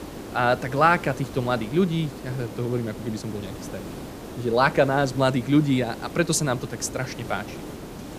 A tak láka týchto mladých ľudí, ja to hovorím, ako keby som bol nejaký starý, že, že láka nás, mladých ľudí a, a preto sa nám to tak strašne páči.